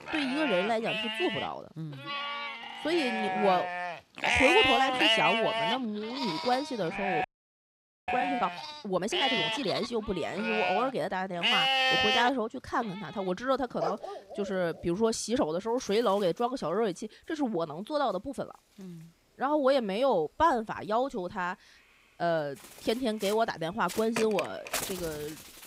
、对一个人来讲是做不到的。嗯，所以你我回过头来去想我们的母女关系的时候，我忽然意识到。我们现在这种既联系又不联系，我偶尔给他打个电话，我回家的时候去看看他。他我知道他可能就是，比如说洗手的时候水冷，给装个小热水器，这是我能做到的部分了。嗯，然后我也没有办法要求他，呃，天天给我打电话关心我这个